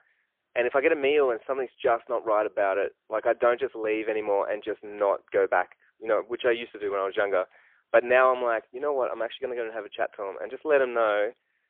And if I get a meal and something's just not right about it, like I don't just leave anymore and just not go back, you know, which I used to do when I was younger. But now I'm like, you know what? I'm actually going to go and have a chat to them and just let them know.